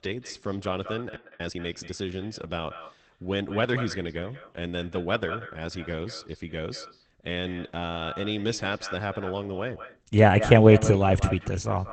from Jonathan as he makes decisions about when whether he's going to go and then the weather as he goes, if he goes, and uh, any mishaps that happen along the way. Yeah, I can't wait to live tweet this all.